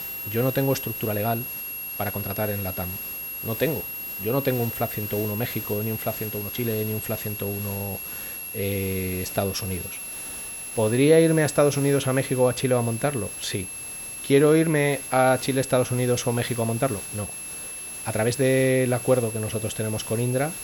yo no tengo estructura legal para contratar en la TAM. No tengo. Yo no tengo un FLA 101 México, ni un FLA 101 Chile, ni un FLA 101 eh, Estados Unidos. ¿Podría irme a Estados Unidos, a México o a Chile a montarlo? Sí. ¿Quiero irme a Chile, Estados Unidos o México a montarlo? No. A través del acuerdo que nosotros tenemos con Indra,